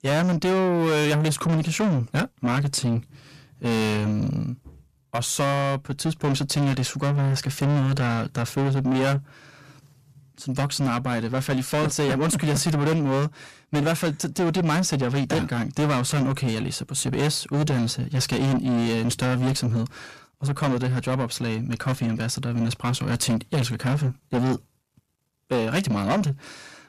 Ja, men det er jo, jeg har læst kommunikation, ja. Marketing. Øhm, og så på et tidspunkt så tænkte jeg, det skulle godt være, at jeg skal finde noget, der, der føles lidt mere som voksenarbejde. I hvert fald i forhold til, at jeg siger det på den måde. Men i hvert fald, det var det mindset, jeg var i ja. dengang. Det var jo sådan, okay, jeg læser på CBS-uddannelse, jeg skal ind i en større virksomhed. Og så kom det her jobopslag med Coffee Ambassador ved Nespresso, og jeg tænkte, jeg elsker kaffe. Jeg ved øh, rigtig meget om det.